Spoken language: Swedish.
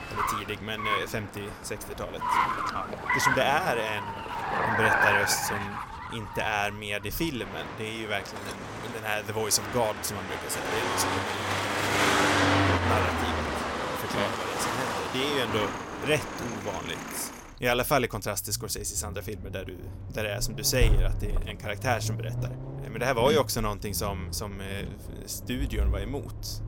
eller tidig, men 50-60-talet. Ah. Eftersom det är en, en berättarröst som inte är med i filmen, det är ju verkligen en, den här the voice of God som man brukar säga, det är någon som kommer utanför själva narrativet och förklarar mm. vad det är som händer. Det är ju ändå rätt ovanligt i alla fall i kontrast till Scorseses andra filmer där du, där det är som du säger att det är en karaktär som berättar. Men det här var mm. ju också någonting som, som studion var emot.